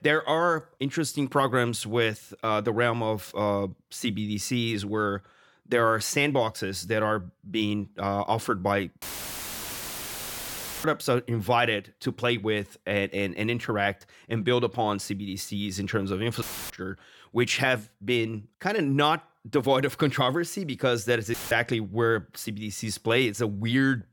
there are interesting programs with uh, the realm of uh, CBDCs where there are sandboxes that are being uh, offered by particular startups are invited to play with and, and, and interact and build upon CBDCs in terms of infrastructure, which have been kind of not devoid of controversy because that is exactly where CBDCs play. It's a weird.